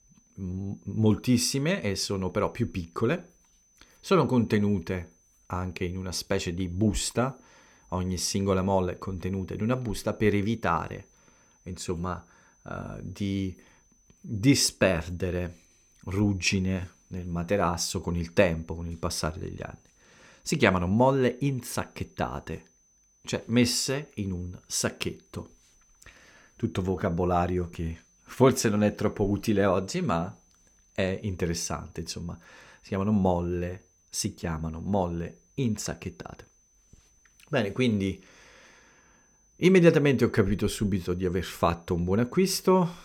moltissime e sono però più piccole, sono contenute anche in una specie di busta, ogni singola molla è contenuta in una busta per evitare, insomma, uh, di disperdere ruggine nel materasso con il tempo con il passare degli anni si chiamano molle insacchettate cioè messe in un sacchetto tutto vocabolario che forse non è troppo utile oggi ma è interessante insomma si chiamano molle si chiamano molle insacchettate bene quindi immediatamente ho capito subito di aver fatto un buon acquisto